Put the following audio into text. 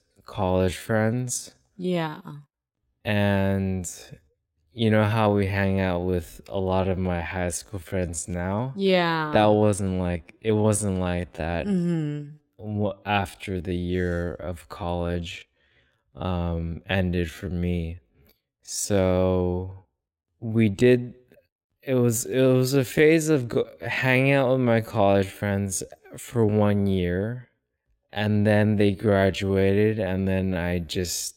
college friends. Yeah. And you know how we hang out with a lot of my high school friends now. Yeah. That wasn't like it wasn't like that mm-hmm. after the year of college um, ended for me. So we did. It was it was a phase of go- hanging out with my college friends for one year, and then they graduated, and then I just